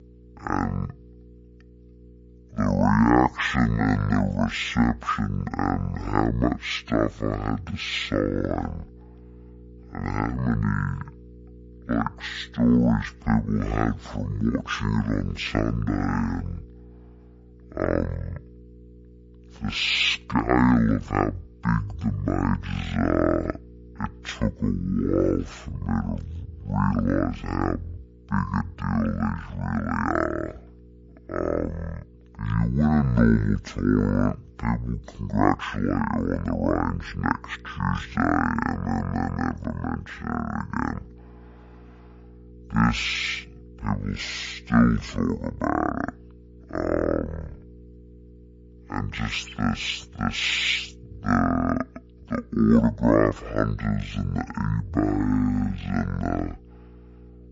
and the reaction and the reception and how much stuff I had to sign. And how many like stories people had from watching it on Sunday, and um, the scale of how big the majors are. It took a while for me to realize how big a deal these really are. Because um, you win a normal tournament, people congratulate you on the range next Tuesday, and then they never mention it again. This people still talk about it, um, and just this, this the the autograph hunters and the eBayers and the